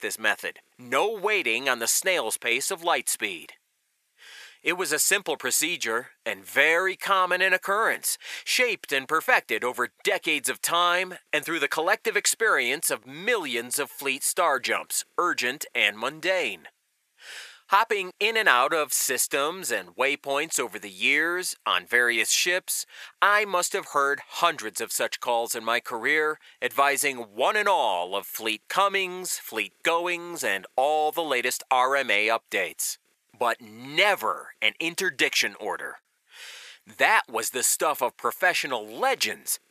this method, no waiting on the snail's pace of light speed. It was a simple procedure and very common in occurrence, shaped and perfected over decades of time and through the collective experience of millions of fleet star jumps, urgent and mundane. Hopping in and out of systems and waypoints over the years, on various ships, I must have heard hundreds of such calls in my career, advising one and all of fleet comings, fleet goings, and all the latest RMA updates. But never an interdiction order. That was the stuff of professional legends